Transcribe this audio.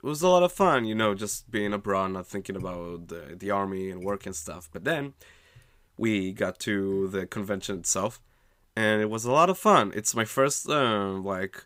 it was a lot of fun, you know, just being abroad, not thinking about uh, the army and work and stuff. But then we got to the convention itself. And it was a lot of fun. It's my first uh, like,